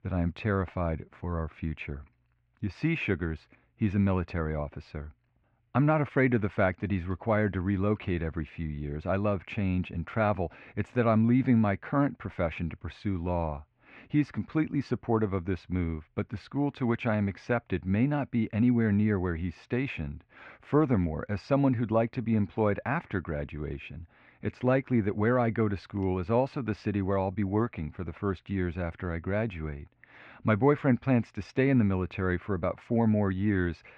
that I am terrified for our future. You see, Sugars, he's a military officer. I'm not afraid of the fact that he's required to relocate every few years. I love change and travel. It's that I'm leaving my current profession to pursue law. He's completely supportive of this move, but the school to which I am accepted may not be anywhere near where he's stationed. Furthermore, as someone who'd like to be employed after graduation, it's likely that where I go to school is also the city where I'll be working for the first years after I graduate. My boyfriend plans to stay in the military for about four more years